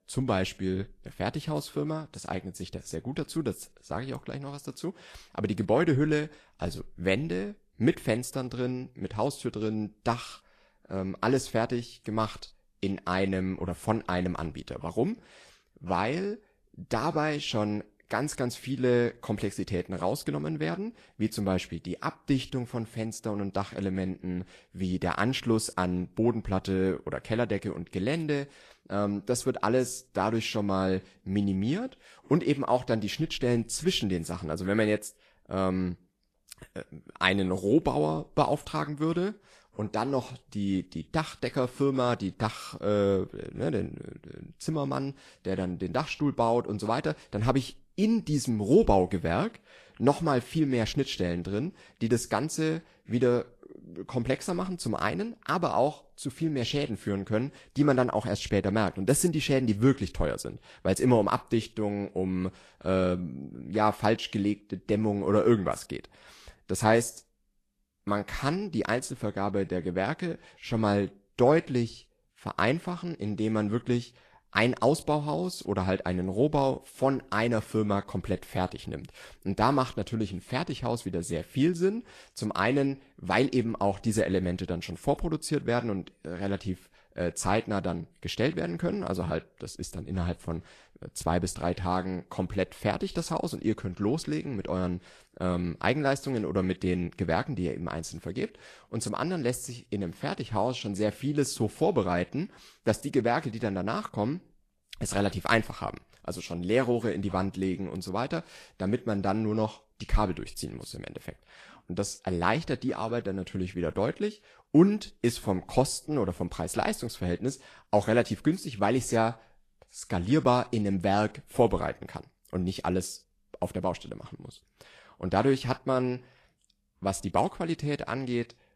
zum Beispiel der Fertighausfirma, das eignet sich da sehr gut dazu, das sage ich auch gleich noch was dazu. Aber die Gebäudehülle, also Wände mit Fenstern drin, mit Haustür drin, Dach, ähm, alles fertig gemacht in einem oder von einem Anbieter. Warum? Weil dabei schon Ganz, ganz viele Komplexitäten rausgenommen werden, wie zum Beispiel die Abdichtung von Fenstern und Dachelementen, wie der Anschluss an Bodenplatte oder Kellerdecke und Gelände. Das wird alles dadurch schon mal minimiert und eben auch dann die Schnittstellen zwischen den Sachen. Also wenn man jetzt einen Rohbauer beauftragen würde und dann noch die, die Dachdeckerfirma, die Dach, äh, ne, den Zimmermann, der dann den Dachstuhl baut und so weiter, dann habe ich in diesem rohbaugewerk nochmal viel mehr schnittstellen drin die das ganze wieder komplexer machen zum einen aber auch zu viel mehr schäden führen können die man dann auch erst später merkt und das sind die schäden die wirklich teuer sind weil es immer um Abdichtungen, um äh, ja, falsch gelegte dämmung oder irgendwas geht. das heißt man kann die einzelvergabe der gewerke schon mal deutlich vereinfachen indem man wirklich ein Ausbauhaus oder halt einen Rohbau von einer Firma komplett fertig nimmt. Und da macht natürlich ein Fertighaus wieder sehr viel Sinn. Zum einen, weil eben auch diese Elemente dann schon vorproduziert werden und relativ... Zeitnah dann gestellt werden können. Also, halt, das ist dann innerhalb von zwei bis drei Tagen komplett fertig, das Haus, und ihr könnt loslegen mit euren ähm, Eigenleistungen oder mit den Gewerken, die ihr im einzeln vergebt. Und zum anderen lässt sich in einem Fertighaus schon sehr vieles so vorbereiten, dass die Gewerke, die dann danach kommen, es relativ einfach haben. Also schon Leerrohre in die Wand legen und so weiter, damit man dann nur noch die Kabel durchziehen muss im Endeffekt und das erleichtert die Arbeit dann natürlich wieder deutlich und ist vom Kosten oder vom Preis-Leistungs-Verhältnis auch relativ günstig, weil ich es ja skalierbar in dem Werk vorbereiten kann und nicht alles auf der Baustelle machen muss und dadurch hat man, was die Bauqualität angeht,